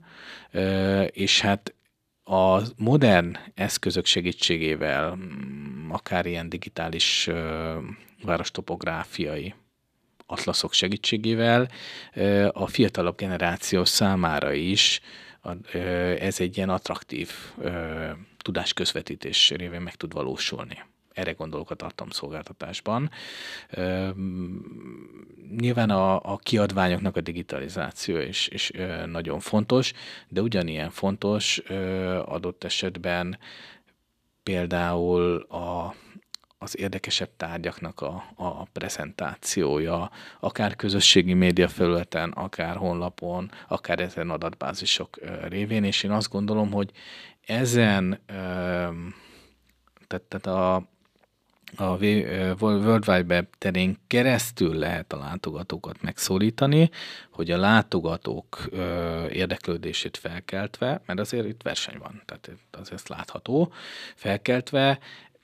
ö, és hát a modern eszközök segítségével, akár ilyen digitális várostopográfiai atlaszok segítségével, ö, a fiatalabb generáció számára is a, ö, ez egy ilyen attraktív tudásközvetítés révén meg tud valósulni. Erre gondolok a tartalomszolgáltatásban. Nyilván a, a kiadványoknak a digitalizáció is, is ö, nagyon fontos, de ugyanilyen fontos ö, adott esetben például a, az érdekesebb tárgyaknak a, a prezentációja, akár közösségi média felületen, akár honlapon, akár ezen adatbázisok ö, révén, és én azt gondolom, hogy ezen, tehát a a World Wide Web terén keresztül lehet a látogatókat megszólítani, hogy a látogatók érdeklődését felkeltve, mert azért itt verseny van, tehát az ezt látható, felkeltve